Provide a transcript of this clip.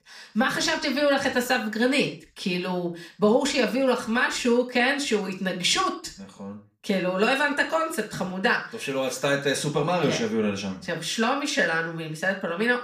מה חשבתי יביאו לך את אסף גרנית? כאילו, ברור שיביאו לך משהו, כן, שהוא התנגשות. נכון. כאילו, לא הבנת קונספט, חמודה. טוב שלא רצתה את סופר מריו שיביאו לה לשם. עכשיו, שלומי שלנו, ממסעדת פלומינו,